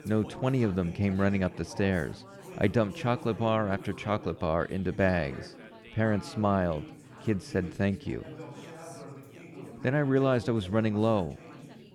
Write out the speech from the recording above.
no twenty of them came running up the stairs. I dumped chocolate bar after chocolate bar into bags. Parents smiled. Kids said thank you. Then I realized I was running low.